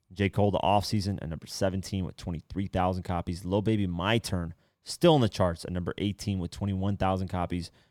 J. Cole the Offseason at number 17 with 23,000 copies. Lil Baby My Turn still in the charts at number 18 with 21,000 copies.